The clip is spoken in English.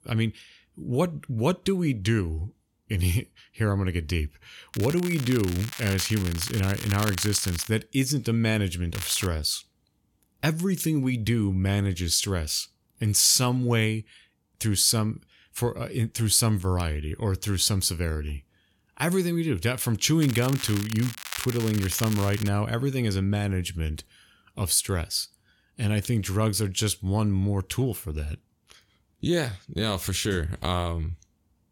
I mean what, what do we do and here I'm going to get deep what do we do as humans in our, in our existence that isn't a management of stress everything we do manages stress in some way through some for uh, in, through some variety or through some severity everything we do that, from chewing gum to you twiddling your thumb right now everything is a management of stress and i think drugs are just one more tool for that yeah, yeah, for sure. Um